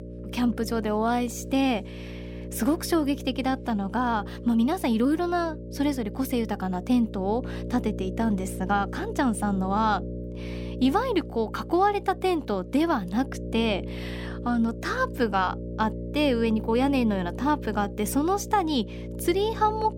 キャンプ場でお会いしてすごく衝撃的だったのが、まあ、皆さんいろいろなそれぞれ個性豊かなテントを立てていたんですがかんちゃんさんのはいわゆるこう囲われたテントではなくてあのタープがあって上にこう屋根のようなタープがあってその下にツリーハハンンモモッ